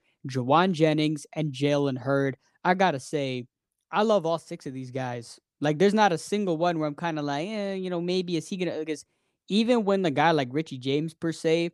Jawan Jennings and Jalen Hurd. I got to say, I love all six of these guys. Like there's not a single one where I'm kind of like, eh, you know, maybe is he going to, because even when the guy like Richie James per se,